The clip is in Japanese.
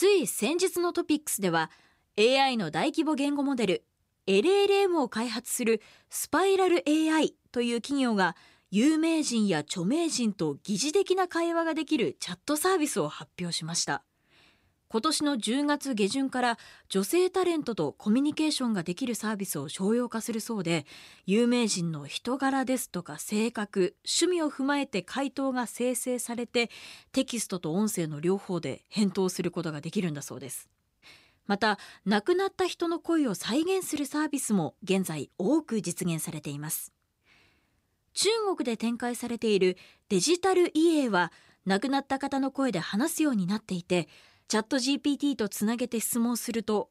い先日のトピックスでは AI の大規模言語モデル LLM を開発するスパイラル AI という企業が有名人や著名人と疑似的な会話ができるチャットサービスを発表しました。今年の10月下旬から女性タレントとコミュニケーションができるサービスを商用化するそうで、有名人の人柄ですとか性格、趣味を踏まえて回答が生成されて、テキストと音声の両方で返答することができるんだそうです。また、亡くなった人の声を再現するサービスも現在多く実現されています。中国で展開されているデジタル遺影は亡くなった方の声で話すようになっていてチャット GPT とつなげて質問すると